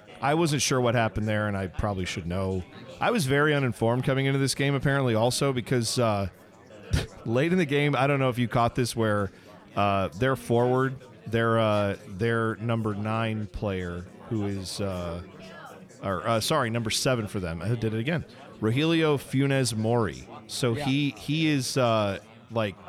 I wasn't sure what happened there and I probably should know. I was very uninformed coming into this game apparently also because uh late in the game, I don't know if you caught this where uh their forward, they're uh their number nine player who is uh or uh sorry, number seven for them. I did it again. Rogelio Funes Mori. So yeah. he he is uh like